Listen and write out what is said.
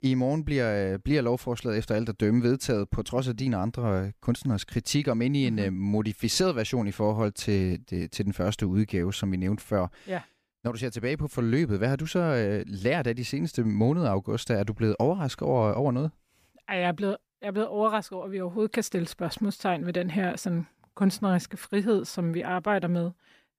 I morgen bliver, bliver lovforslaget efter alt at dømme vedtaget, på trods af dine andre kunstners kritik, om ind i en uh, modificeret version i forhold til, det, til den første udgave, som vi nævnte før. Ja. Når du ser tilbage på forløbet, hvad har du så uh, lært af de seneste måneder, Augusta? Er du blevet overrasket over, over noget? Jeg er, blevet, jeg er blevet overrasket over, at vi overhovedet kan stille spørgsmålstegn ved den her sådan, kunstneriske frihed, som vi arbejder med.